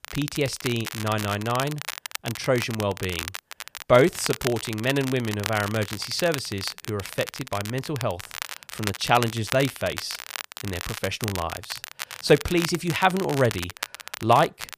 PTSD 999 and Trojan Wellbeing, both supporting men and women of our emergency services who are affected by mental health from the challenges they face in their professional lives. So please, if you haven't already, like,